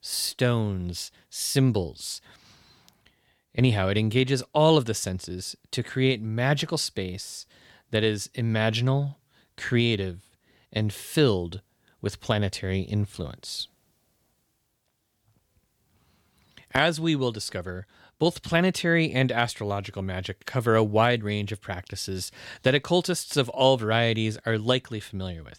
stones, symbols. Anyhow, it engages all of the senses to create magical space that is imaginal, creative, and filled. With planetary influence. As we will discover, both planetary and astrological magic cover a wide range of practices that occultists of all varieties are likely familiar